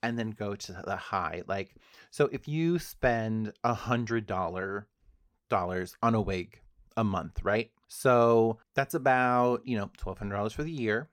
and then go to the high like so if you spend a hundred dollar dollars on a wig a month right so that's about you know twelve hundred dollars for the year